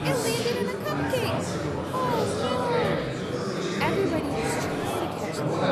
it landed in a cupcake. Oh no! Everybody was trying to catch Luke,